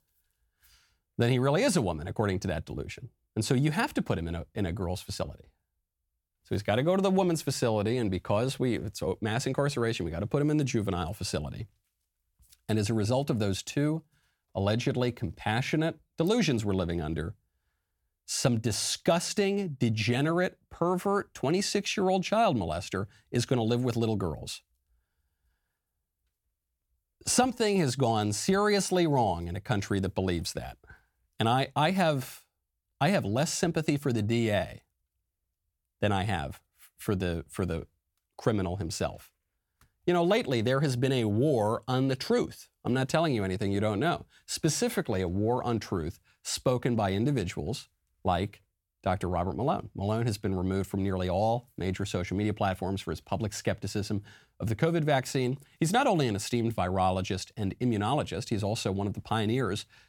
then he really is a woman according to that delusion. and so you have to put him in a, in a girls' facility. So, he's got to go to the woman's facility, and because we, it's mass incarceration, we've got to put him in the juvenile facility. And as a result of those two allegedly compassionate delusions we're living under, some disgusting, degenerate, pervert, 26 year old child molester is going to live with little girls. Something has gone seriously wrong in a country that believes that. And I, I, have, I have less sympathy for the DA. Than I have for the, for the criminal himself. You know, lately there has been a war on the truth. I'm not telling you anything you don't know. Specifically, a war on truth spoken by individuals like Dr. Robert Malone. Malone has been removed from nearly all major social media platforms for his public skepticism. Of the COVID vaccine. He's not only an esteemed virologist and immunologist, he's also one of the pioneers